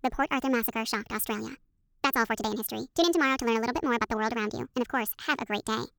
the Port Arthur massacre shocked Australia. That's all for today in history. Tune in tomorrow to learn a little bit more about the world around you, and of course, have a great day.